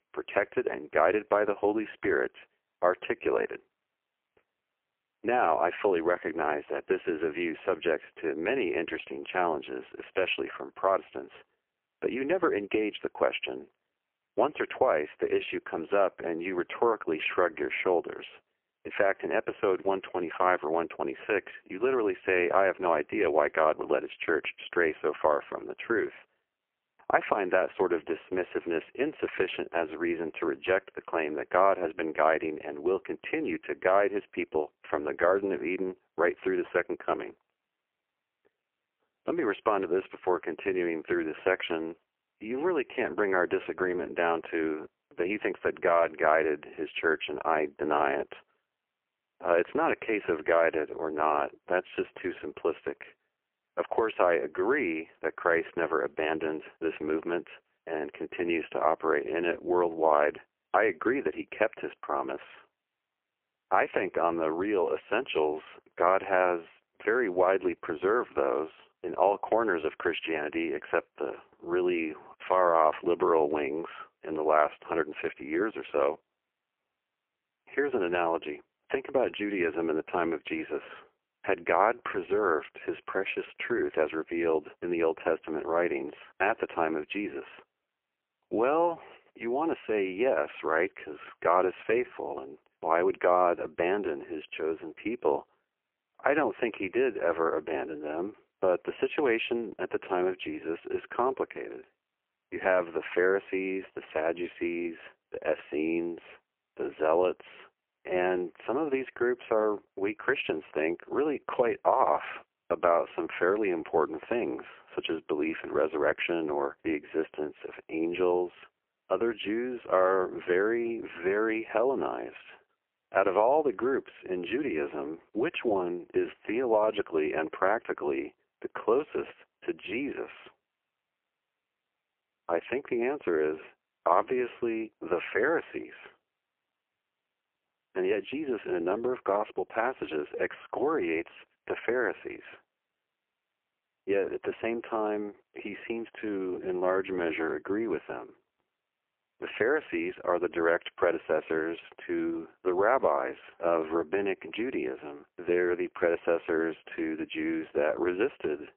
protected and guided by the Holy Spirit, articulated. Now, I fully recognize that this is a view subject to many interesting challenges, especially from Protestants, but you never engage the question. Once or twice, the issue comes up and you rhetorically shrug your shoulders. In fact, in episode 125 or 126, you literally say, I have no idea why God would let his church stray so far from the truth. I find that sort of dismissiveness insufficient as a reason to reject the claim that God has been guiding and will continue to guide his people from the Garden of Eden right through the Second Coming. Let me respond to this before continuing through the section. You really can't bring our disagreement down to that he thinks that God guided his church and I deny it. Uh, it's not a case of guided or not. That's just too simplistic. Of course, I agree that Christ never abandoned this movement and continues to operate in it worldwide. I agree that he kept his promise. I think on the real essentials, God has very widely preserved those in all corners of Christianity, except the really far off liberal wings in the last 150 years or so. Here's an analogy. Think about Judaism in the time of Jesus. Had God preserved his precious truth as revealed in the Old Testament writings at the time of Jesus? Well, you want to say yes, right? Because God is faithful, and why would God abandon his chosen people? I don't think he did ever abandon them, but the situation at the time of Jesus is complicated. You have the Pharisees, the Sadducees, the Essenes, the Zealots. And some of these groups are, we Christians think, really quite off about some fairly important things, such as belief in resurrection or the existence of angels. Other Jews are very, very Hellenized. Out of all the groups in Judaism, which one is theologically and practically the closest to Jesus? I think the answer is obviously the Pharisees. And yet, Jesus, in a number of gospel passages, excoriates the Pharisees. Yet, at the same time, he seems to, in large measure, agree with them. The Pharisees are the direct predecessors to the rabbis of rabbinic Judaism. They're the predecessors to the Jews that resisted